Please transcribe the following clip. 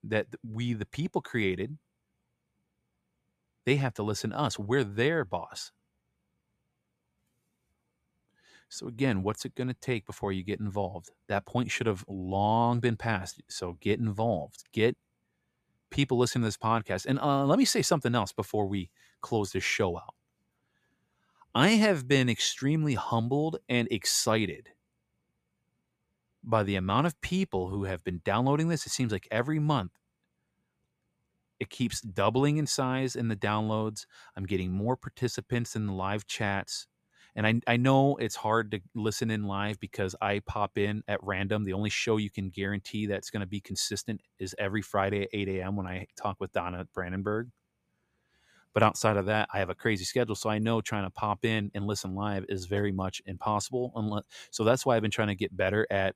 that we the people created they have to listen to us we're their boss so, again, what's it going to take before you get involved? That point should have long been passed. So, get involved, get people listening to this podcast. And uh, let me say something else before we close this show out. I have been extremely humbled and excited by the amount of people who have been downloading this. It seems like every month it keeps doubling in size in the downloads. I'm getting more participants in the live chats. And I, I know it's hard to listen in live because I pop in at random. The only show you can guarantee that's going to be consistent is every Friday at 8 a.m. when I talk with Donna Brandenburg. But outside of that, I have a crazy schedule. So I know trying to pop in and listen live is very much impossible. Unless, so that's why I've been trying to get better at